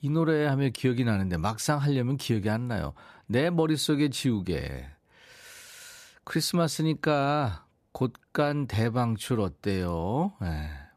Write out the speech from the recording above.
이 노래 하면 기억이 나는데, 막상 하려면 기억이 안 나요. 내 머릿속에 지우게. 크리스마스니까 곧간 대방출 어때요? 네.